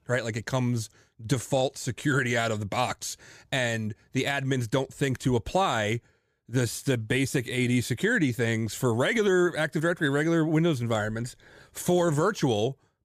right? Like it comes default security out of the box, and the admins don't think to apply. The the basic AD security things for regular Active Directory, regular Windows environments for virtual